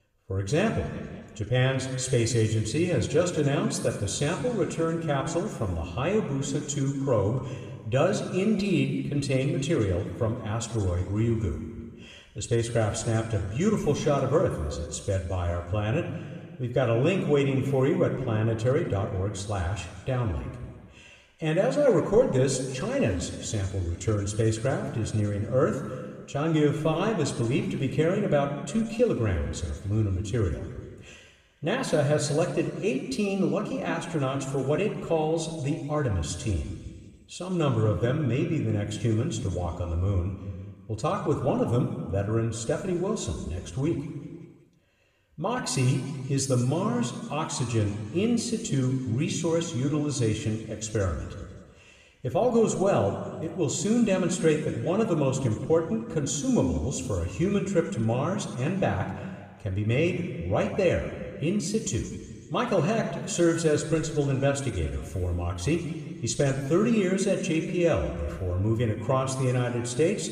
For example, Japan's space agency has just announced that the sample return capsule from the Hayabusa2 probe does indeed contain material from asteroid Ryugu. The spacecraft snapped a beautiful shot of Earth as it sped by our planet. We've got a link waiting for you at planetary.org/downlink. And as I record this, China's sample return spacecraft is nearing Earth. Chang'e 5 is believed to be carrying about two kilograms of lunar material. NASA has selected 18 lucky astronauts for what it calls the Artemis team. Some number of them may be the next humans to walk on the moon. We'll talk with one of them, veteran Stephanie Wilson, next week. Moxie. Is the Mars Oxygen in situ resource utilization experiment? If all goes well, it will soon demonstrate that one of the most important consumables for a human trip to Mars and back can be made right there, in situ. Michael Hecht serves as principal investigator for Moxie. He spent 30 years at JPL before moving across the United States